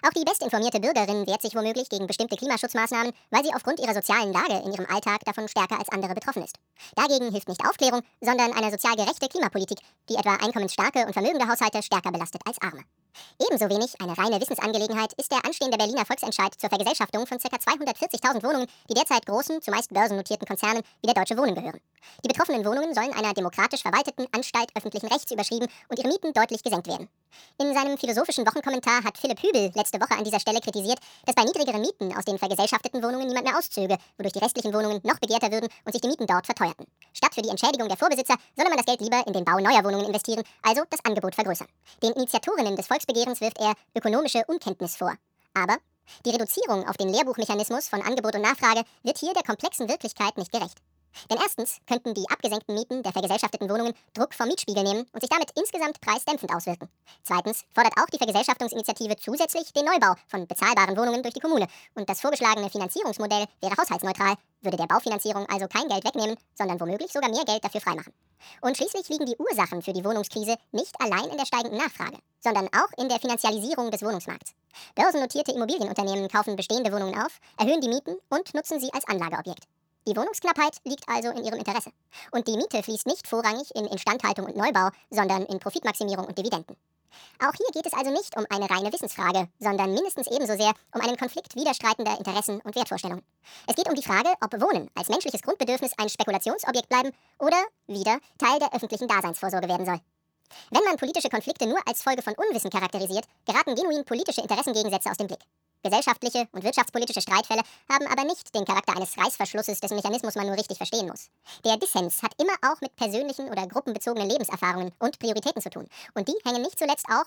auch die bestinformierte Bürgerin wehrt sich womöglich gegen bestimmte Klimaschutzmaßnahmen, weil sie aufgrund ihrer sozialen Lage in ihrem Alltag davon stärker als andere betroffen ist. Dagegen hilft nicht Aufklärung, sondern eine sozial gerechte Klimapolitik, die etwa einkommensstarke und vermögende Haushalte stärker belastet als arme. Ebenso wenig eine reine Wissensangelegenheit ist der anstehende Berliner Volksentscheid zur Vergesellschaftung von ca. 240.000 Wohnungen, die derzeit großen, zumeist börsennotierten Konzernen wie der Deutsche Wohnen gehören. Die betroffenen Wohnungen sollen einer demokratisch verwalteten Anstalt öffentlichen Rechts überschrieben und ihre Mieten deutlich gesenkt werden. In seinem philosophischen Wochenkommentar hat Philipp Hübel letzte Woche an dieser Stelle kritisiert, dass bei niedrigeren Mieten aus den vergesellschafteten Wohnungen niemand mehr auszöge, wodurch die restlichen Wohnungen noch begehrter würden und sich die Mieten dort verteuerten. Statt für die Entschädigung der Vorbesitzer solle man das Geld lieber in den Bau neuer Wohnungen investieren, also das Angebot vergrößern. Den Initiatorinnen des Volksbegehrens wirft er ökonomische Unkenntnis vor. Aber die Reduzierung auf den Lehrbuchmechanismus von Angebot und Nachfrage wird hier der komplexen Wirklichkeit nicht gerecht. Denn erstens könnten die abgesenkten Mieten der vergesellschafteten Wohnungen Druck vom Mietspiegel nehmen und sich damit insgesamt preisdämpfend auswirken. Zweitens fordert auch die Vergesellschaftungsinitiative zusätzlich den Neubau von bezahlbaren Wohnungen durch die Kommune, und das vorgeschlagene Finanzierungsmodell wäre haushaltsneutral, würde der Baufinanzierung also kein Geld wegnehmen, sondern womöglich sogar mehr Geld dafür freimachen. Und schließlich liegen die Ursachen für die Wohnungskrise nicht allein in der steigenden Nachfrage, sondern auch in der Finanzialisierung des Wohnungsmarkts. Börsennotierte Immobilienunternehmen kaufen bestehende Wohnungen auf, erhöhen die Mieten und nutzen sie als Anlageobjekt. Die Wohnungsknappheit liegt also in ihrem Interesse. Und die Miete fließt nicht vorrangig in Instandhaltung und Neubau, sondern in Profitmaximierung und Dividenden. Auch hier geht es also nicht um eine reine Wissensfrage, sondern mindestens ebenso sehr um einen Konflikt widerstreitender Interessen und Wertvorstellungen. Es geht um die Frage, ob Wohnen als menschliches Grundbedürfnis ein Spekulationsobjekt bleiben oder wieder Teil der öffentlichen Daseinsvorsorge werden soll. Wenn man politische Konflikte nur als Folge von Unwissen charakterisiert, geraten genuin politische Interessengegensätze aus dem Blick. Gesellschaftliche und wirtschaftspolitische Streitfälle haben aber nicht den Charakter eines Reißverschlusses, dessen Mechanismus man nur richtig verstehen muss. Der Dissens hat immer auch mit persönlichen oder gruppenbezogenen Lebenserfahrungen und Prioritäten zu tun, und die hängen nicht zuletzt